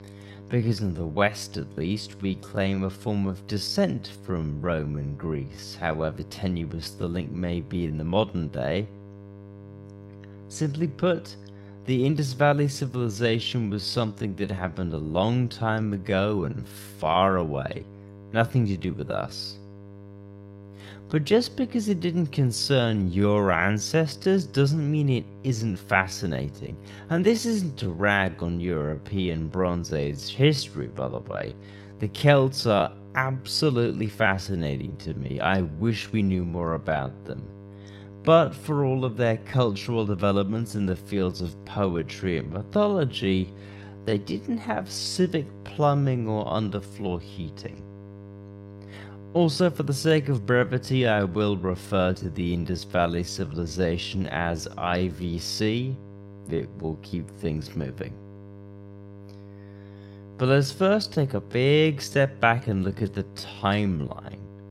Because in the West, at least, we claim a form of descent from Rome and Greece, however tenuous the link may be in the modern day. Simply put, the Indus Valley civilization was something that happened a long time ago and far away. Nothing to do with us. But just because it didn't concern your ancestors doesn't mean it isn't fascinating. And this isn't to rag on European Bronze Age history, by the way. The Celts are absolutely fascinating to me. I wish we knew more about them. But for all of their cultural developments in the fields of poetry and mythology, they didn't have civic plumbing or underfloor heating. Also, for the sake of brevity, I will refer to the Indus Valley civilization as IVC. It will keep things moving. But let's first take a big step back and look at the timeline